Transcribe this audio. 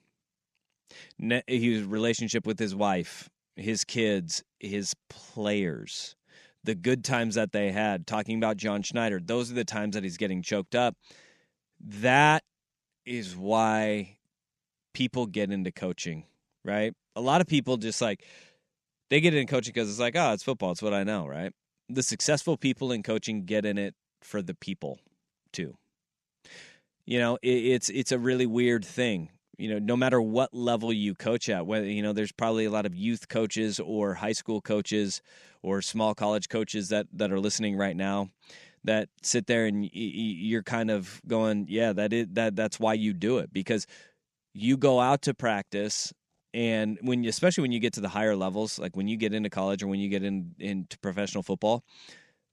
his relationship with his wife his kids his players the good times that they had talking about john schneider those are the times that he's getting choked up that is why people get into coaching right a lot of people just like they get into coaching cuz it's like oh it's football it's what i know right the successful people in coaching get in it for the people too you know it's it's a really weird thing you know, no matter what level you coach at, whether you know, there's probably a lot of youth coaches or high school coaches or small college coaches that, that are listening right now. That sit there and y- y- you're kind of going, yeah, that is that. That's why you do it because you go out to practice, and when you, especially when you get to the higher levels, like when you get into college or when you get in, into professional football,